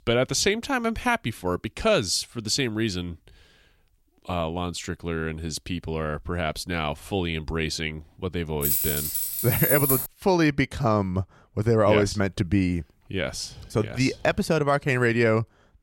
But at the same time, I'm happy for it because, for the same reason. Uh, Lon Strickler and his people are perhaps now fully embracing what they've always been. They're able to fully become what they were always yes. meant to be. Yes. So, yes. the episode of Arcane Radio